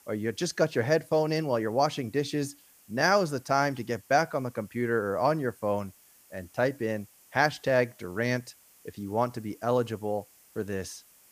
or you just got your headphone in while you're washing dishes. Now is the time to get back on the computer or on your phone and type in hashtag Durant if you want to be eligible for this